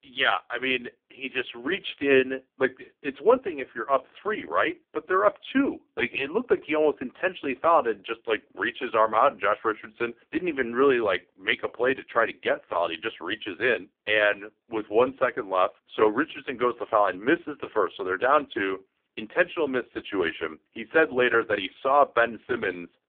yeah, I mean, he just reached in like it's one thing if you're up three, right? But they're up two. Like it looked like he almost intentionally fouled and just like reached his arm out and Josh Richardson didn't even really like make a play to try to get fouled, he just reaches in and with one second left. So Richardson goes to the foul and misses the first. So they're down to Intentional miss situation. He said later that he saw Ben Simmons